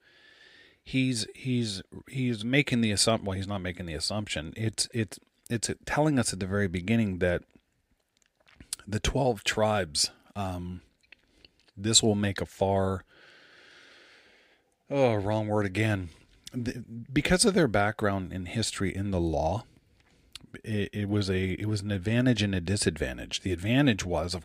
he's he's making the assumption well he's not making the assumption it's it's it's telling us at the very beginning that the 12 tribes um this will make a far oh wrong word again the, because of their background in history in the law it, it was a it was an advantage and a disadvantage the advantage was of